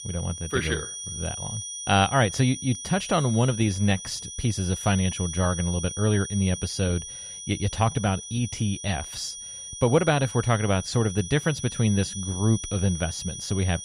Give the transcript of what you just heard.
We don't want that for to sure. Go that long. Uh, all right, so you, you touched on one of these next pieces of financial jargon a little bit earlier in the episode. You, you talked about ETFs. But what about if we're talking about sort of the difference between this group of investments? So we have